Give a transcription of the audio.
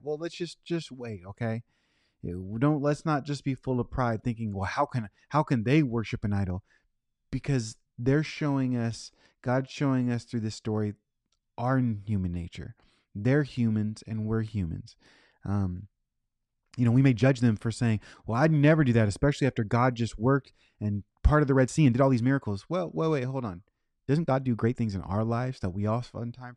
well let's just just wait okay yeah, we don't let's not just be full of pride thinking well how can how can they worship an idol because they're showing us god showing us through this story our human nature they're humans and we're humans um, you know we may judge them for saying well i'd never do that especially after god just worked and part of the red sea and did all these miracles well wait wait hold on doesn't god do great things in our lives that we all